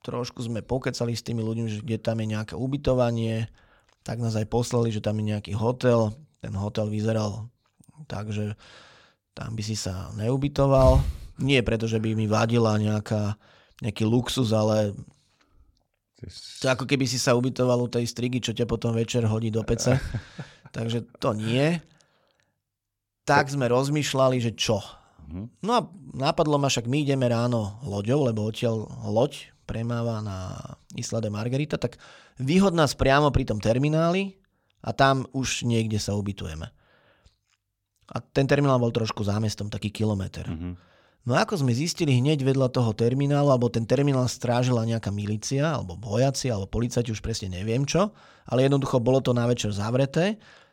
trošku sme pokecali s tými ľuďmi, že kde tam je nejaké ubytovanie, tak nás aj poslali, že tam je nejaký hotel, ten hotel vyzeral tak, že tam by si sa neubytoval. Nie, pretože by mi vadila nejaká, nejaký luxus, ale to ako keby si sa ubytoval u tej strigy, čo ťa potom večer hodí do peca. Takže to nie. Tak sme rozmýšľali, že čo. No a nápadlo ma však, my ideme ráno loďou, lebo odtiaľ loď premáva na Isla Margarita, tak vyhodná priamo pri tom termináli a tam už niekde sa ubytujeme. A ten terminál bol trošku zámestom, taký kilometr. Mm-hmm. No ako sme zistili hneď vedľa toho terminálu, alebo ten terminál strážila nejaká milícia, alebo bojaci, alebo policajti, už presne neviem čo, ale jednoducho bolo to na večer zavreté,